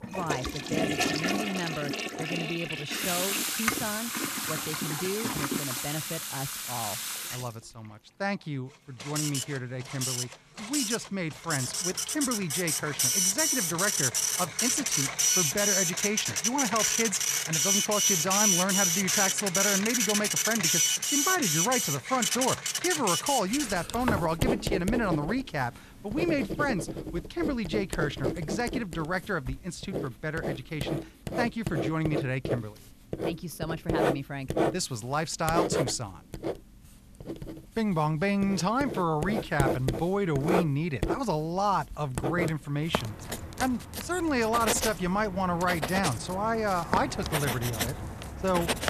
thrive, but they, as a community member, they're going to be able to show Tucson what they can do, and it's going to benefit us all. I love it so much. Thank you for joining me here today, Kimberly. We just made friends with Kimberly J. Kirshner, Executive Director of Institute for Better Education. If you want to help kids and it doesn't cost you a dime, learn how to do your tax a little better and maybe go make a friend because she invited you right to the front door. Give her a call, use that phone number. I'll give it to you in a minute on the recap. But we made friends with Kimberly J. Kirshner, Executive Director of the Institute for Better Education. Thank you for joining me today, Kimberly. Thank you so much for having me, Frank. This was Lifestyle Tucson. Bing bong bing! Time for a recap, and boy, do we need it. That was a lot of great information, and certainly a lot of stuff you might want to write down. So I, uh, I took the liberty of it. So